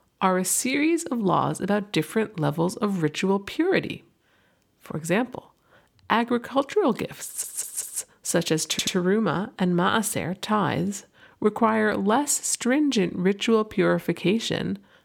are a series of laws about different levels of ritual purity. For example, agricultural gifts such as teruma and maaser tithes require less stringent ritual purification